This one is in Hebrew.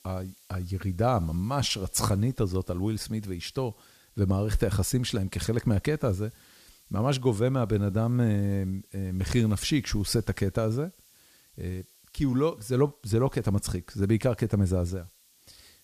הירידה הממש רצחנית הזאת על וויל סמית ואשתו, ומערכת היחסים שלהם כחלק מהקטע הזה, ממש גובה מהבן אדם מחיר נפשי כשהוא עושה את הקטע הזה, כי לא, זה, לא, זה לא קטע מצחיק, זה בעיקר קטע מזעזע.